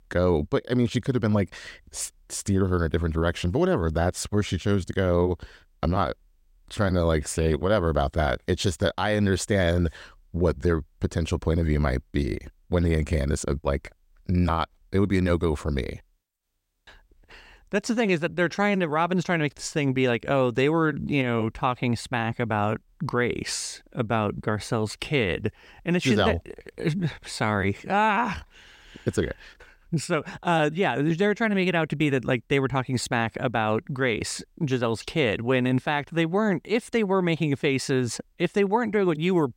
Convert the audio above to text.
go, but I mean, she could have been like st- steer her in a different direction, but whatever. That's where she chose to go. I'm not trying to like say whatever about that. It's just that I understand what their potential point of view might be, Wendy and Candace, like, not, it would be a no go for me. That's the thing is that they're trying to. Robin's trying to make this thing be like, oh, they were, you know, talking smack about Grace, about Garcelle's kid, and it's just. Sorry, ah, it's okay. So, uh yeah, they're trying to make it out to be that like they were talking smack about Grace Giselle's kid when, in fact, they weren't. If they were making faces, if they weren't doing what you were